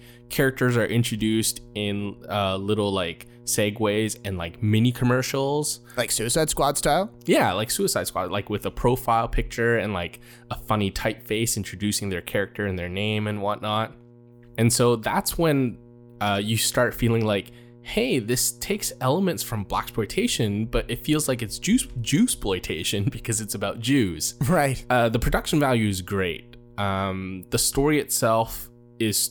characters are introduced in uh, little like segues and like mini commercials like suicide squad style yeah like suicide squad like with a profile picture and like a funny typeface introducing their character and their name and whatnot and so that's when uh, you start feeling like hey this takes elements from black exploitation but it feels like it's juice exploitation because it's about Jews. right uh, the production value is great um, the story itself is